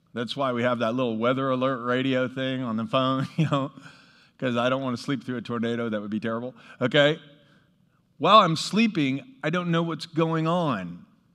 That's why we have that little weather alert radio thing on the phone, you know, because I don't want to sleep through a tornado, that would be terrible. Okay. While I'm sleeping, I don't know what's going on.